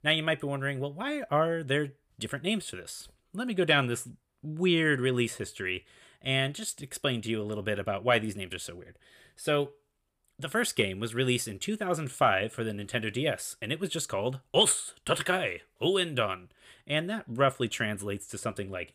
now you might be wondering well why are there different names for this let me go down this Weird release history, and just explain to you a little bit about why these names are so weird. So, the first game was released in 2005 for the Nintendo DS, and it was just called Os Tatakai Oendan, and that roughly translates to something like